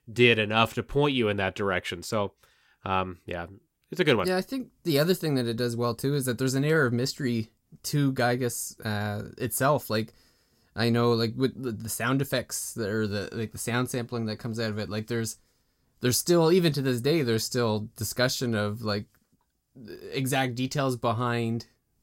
did enough to point you in that direction so um yeah it's a good one yeah i think the other thing that it does well too is that there's an air of mystery to Giygas, uh, itself like i know like with the sound effects or the like the sound sampling that comes out of it like there's there's still even to this day there's still discussion of like exact details behind